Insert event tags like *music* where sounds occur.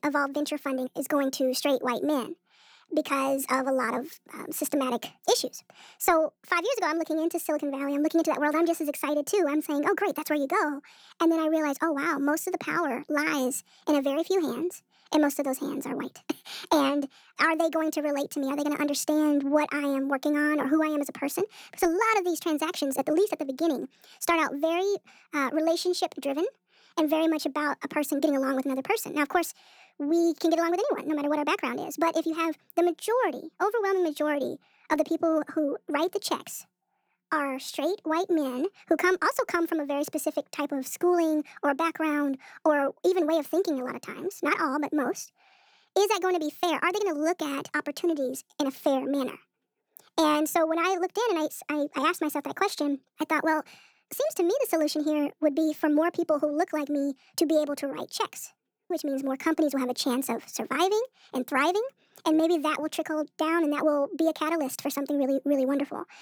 of all venture funding is going to straight white men because of a lot of um, systematic issues. So 5 years ago I'm looking into Silicon Valley, I'm looking into that world. I'm just as excited too. I'm saying, "Oh great, that's where you go." And then I realized, "Oh wow, most of the power lies in a very few hands, and most of those hands are white." *laughs* and are they going to relate to me? Are they going to understand what I am working on or who I am as a person? Because a lot of these transactions, at the least at the beginning, start out very uh, relationship driven and very much about a person getting along with another person. Now, of course, we can get along with anyone, no matter what our background is. But if you have the majority, overwhelming majority of the people who write the checks, are straight white men who come also come from a very specific type of schooling or background or even way of thinking a lot of times, not all, but most. Is that going to be fair? Are they going to look at opportunities in a fair manner? And so when I looked in and I, I, I asked myself that question, I thought, well, seems to me the solution here would be for more people who look like me, to be able to write checks which means more companies will have a chance of surviving and thriving and maybe that will trickle down and that will be a catalyst for something really really wonderful